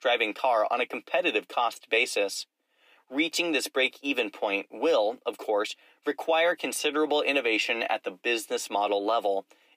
car on a competitive cost basis reaching this break even point will of course require considerable innovation at the business model level